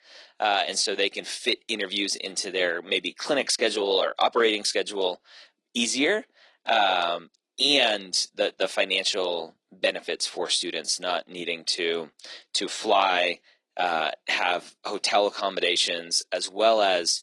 and so they can fit interviews into their maybe clinic schedule or operating schedule easier um, and the, the financial benefits for students not needing to to fly uh, have hotel accommodations as well as